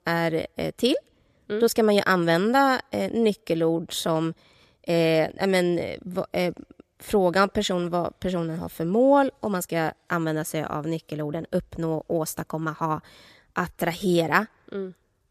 är eh, till mm. då ska man ju använda eh, nyckelord som... Eh, eh, men, va, eh, Fråga person, vad personen har för mål och man ska använda sig av nyckelorden uppnå, åstadkomma, ha, attrahera. Mm.